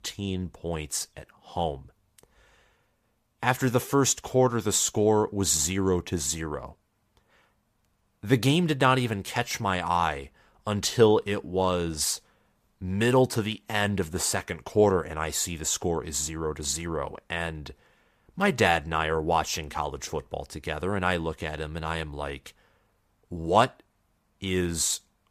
points at home after the first quarter the score was 0 to 0 the game did not even catch my eye until it was middle to the end of the second quarter and i see the score is 0 to 0 and my dad and I are watching college football together and I look at him and I am like what is